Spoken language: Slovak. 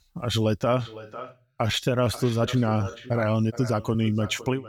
až leta. Až teraz to začína reálne ten zákon mať vplyv.